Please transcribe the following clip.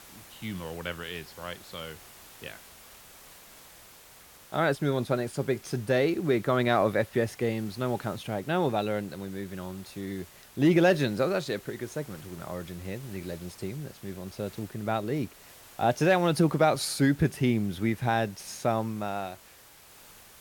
humor or whatever it is, right? So all right, let's move on to our next topic today. We're going out of FPS games, no more Counter Strike, no more Valorant, and then we're moving on to League of Legends. That was actually a pretty good segment talking about Origin here, the League of Legends team. Let's move on to talking about League. Uh, today, I want to talk about super teams. We've had